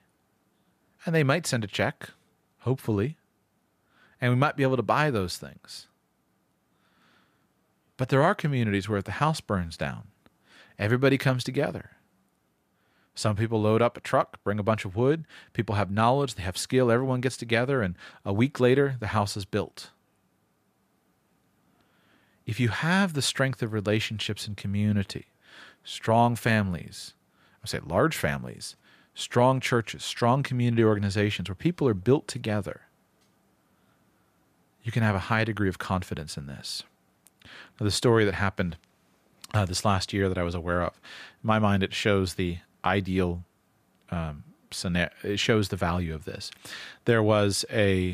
And they might send a check, hopefully, and we might be able to buy those things. But there are communities where if the house burns down, everybody comes together. Some people load up a truck, bring a bunch of wood. People have knowledge, they have skill. Everyone gets together, and a week later, the house is built. If you have the strength of relationships and community, strong families, I say large families, strong churches, strong community organizations where people are built together, you can have a high degree of confidence in this. Now, the story that happened uh, this last year that I was aware of, in my mind, it shows the ideal um, scenario, it shows the value of this. There was a,